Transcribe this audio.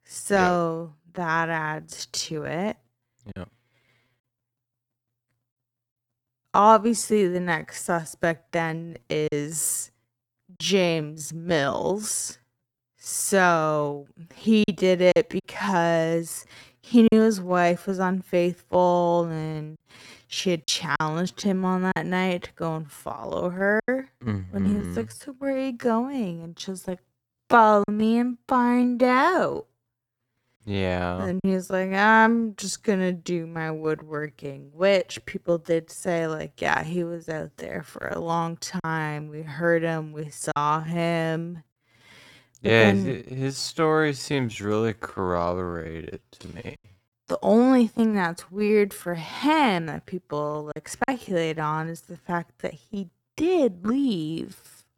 so yep. that adds to it yep obviously the next suspect then is james mills so he did it because he knew his wife was unfaithful, and she had challenged him on that night to go and follow her, and mm-hmm. he was like, "So where are you going?" And she was like, "Follow me and find out." Yeah And he was like, "I'm just going to do my woodworking." which people did say, like, "Yeah, he was out there for a long time. We heard him, We saw him. yeah, and- his story seems really corroborated to me. The only thing that's weird for him that people like speculate on is the fact that he did leave